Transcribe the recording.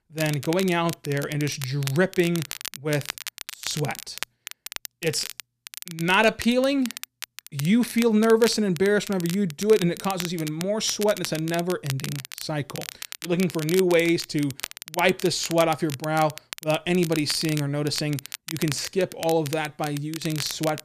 than going out there and just dripping with sweat. It's not appealing. You feel nervous and embarrassed whenever you do it, and it causes even more sweat, and it's a never ending cycle. You're looking for new ways to wipe the sweat off your brow without anybody seeing or noticing. You can skip all of that by using